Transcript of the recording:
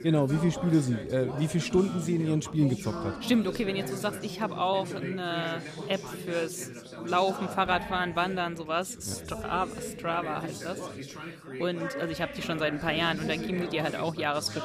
Genau, wie viele Spiele sie, äh, wie viele Stunden sie in ihren Spielen gezockt hat. Stimmt, okay, wenn du jetzt du so sagst, ich habe auch eine App fürs Laufen, Fahrradfahren, Wandern, sowas. Ja. Strava, Strava heißt das. Und also ich habe die schon seit ein paar Jahren und dann geben die dir halt auch